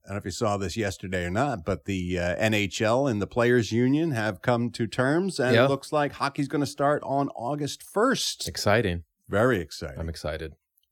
know if you saw this yesterday or not, but the uh, NHL and the Players Union have come to terms, and yep. it looks like hockey's going to start on August 1st. Exciting. Very exciting. I'm excited.